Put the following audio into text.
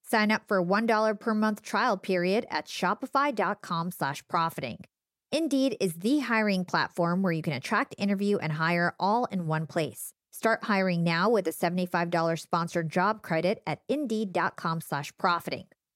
sign up for a $1 per month trial period at shopify.com slash profiting indeed is the hiring platform where you can attract interview and hire all in one place start hiring now with a $75 sponsored job credit at indeed.com slash profiting